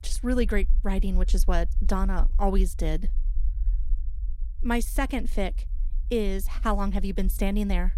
just really great writing which is what donna always did my second fic is how long have you been standing there